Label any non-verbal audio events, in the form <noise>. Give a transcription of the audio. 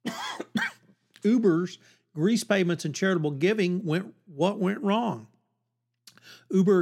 <coughs> "Uber's grease payments and charitable giving went, What went wrong? Uber